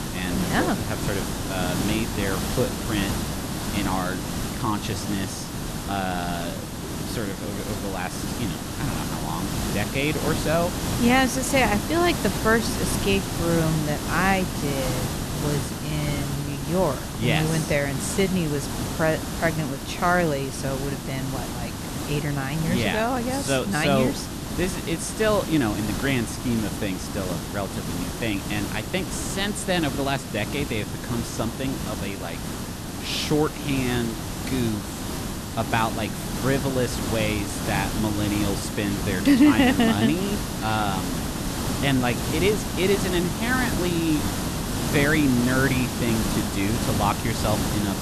and yeah. have, pol- have sort of uh, made their footprint in our consciousness. Uh, sort of over over the last you know I don't know how long decade or so. Yeah, I was to say I feel like the first escape room that I did was in New York when yes. we went there, and Sydney was pre- pregnant with Charlie, so it would have been what like eight or nine years yeah. ago, I guess. So, nine so years. This is, it's still you know in the grand scheme of things, still a relatively new thing, and I think since then, over the last decade, they have become something of a like shorthand goof about like frivolous ways that millennials spend their time and money um and like it is it is an inherently very nerdy thing to do to lock yourself in a